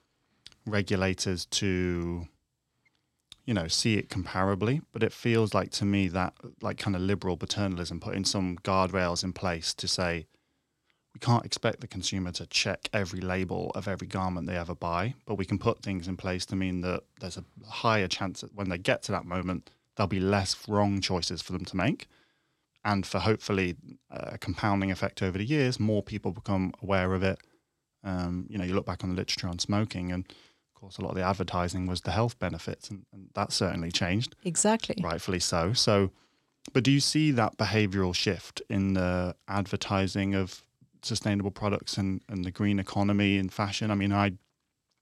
Regulators to, you know, see it comparably, but it feels like to me that like kind of liberal paternalism putting some guardrails in place to say we can't expect the consumer to check every label of every garment they ever buy, but we can put things in place to mean that there's a higher chance that when they get to that moment there'll be less wrong choices for them to make, and for hopefully a compounding effect over the years, more people become aware of it. Um, you know, you look back on the literature on smoking and a lot of the advertising was the health benefits and, and that certainly changed exactly rightfully so so but do you see that behavioral shift in the advertising of sustainable products and and the green economy in fashion I mean I